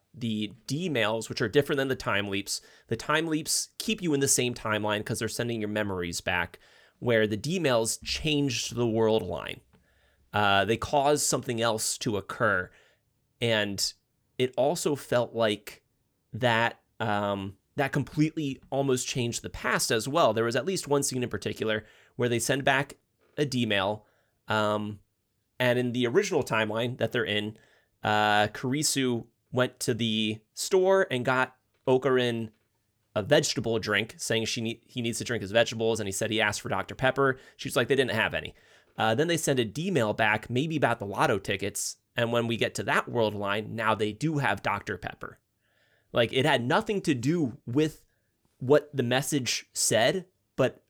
the d-mails which are different than the time leaps the time leaps keep you in the same timeline because they're sending your memories back where the d-mails changed the world line uh they caused something else to occur and it also felt like that um, That completely almost changed the past as well. There was at least one scene in particular where they send back a D mail. Um, and in the original timeline that they're in, uh, Karisu went to the store and got Okarin a vegetable drink, saying she ne- he needs to drink his vegetables. And he said he asked for Dr. Pepper. She's like, they didn't have any. Uh, then they send a D mail back, maybe about the lotto tickets. And when we get to that world line, now they do have Dr. Pepper. Like, it had nothing to do with what the message said, but